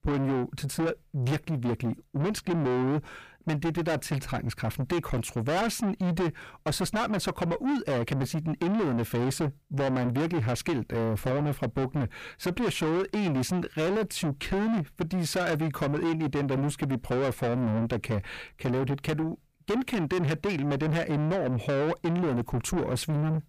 på en jo, til tider virkelig, virkelig umenneskelig måde, men det er det, der er tiltrækningskraften. Det er kontroversen i det, og så snart man så kommer ud af, kan man sige, den indledende fase, hvor man virkelig har skilt øh, forne fra bukkene, så bliver showet egentlig sådan relativt kedeligt, fordi så er vi kommet ind i den, der nu skal vi prøve at forme nogen, der kan, kan lave det. Kan du genkende den her del med den her enorm hårde indledende kultur og svinerne?